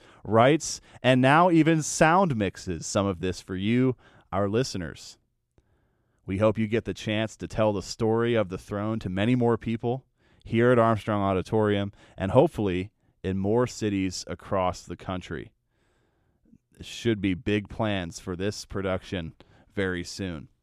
writes, and now even sound mixes some of this for you, our listeners. We hope you get the chance to tell the story of the throne to many more people. Here at Armstrong Auditorium and hopefully in more cities across the country. should be big plans for this production very soon.